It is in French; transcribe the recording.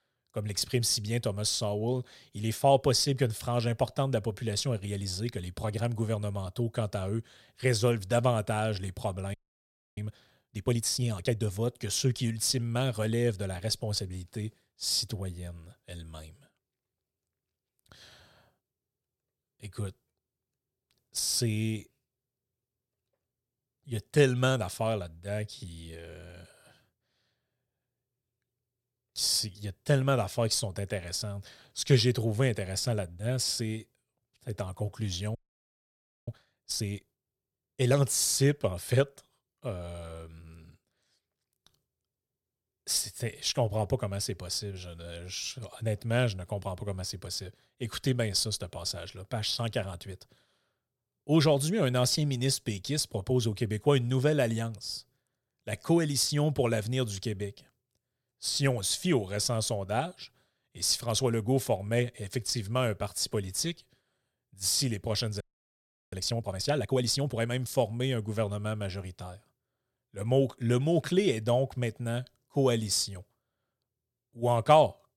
Comme l'exprime si bien Thomas Sowell, il est fort possible qu'une frange importante de la population ait réalisé que les programmes gouvernementaux, quant à eux, résolvent davantage les problèmes des politiciens en quête de vote que ceux qui ultimement relèvent de la responsabilité citoyenne elle-même. Écoute. C'est. Il y a tellement d'affaires là-dedans qui. Euh... C'est... Il y a tellement d'affaires qui sont intéressantes. Ce que j'ai trouvé intéressant là-dedans, c'est. c'est en conclusion, c'est. Elle anticipe, en fait. Euh... C'était... Je ne comprends pas comment c'est possible. Je ne... je... Honnêtement, je ne comprends pas comment c'est possible. Écoutez bien ça, ce passage-là. Page 148. Aujourd'hui, un ancien ministre Péquiste propose aux Québécois une nouvelle alliance, la Coalition pour l'avenir du Québec. Si on se fie aux récents sondages, et si François Legault formait effectivement un parti politique, d'ici les prochaines élections provinciales, la coalition pourrait même former un gouvernement majoritaire. Le, mot, le mot-clé est donc maintenant coalition. Ou encore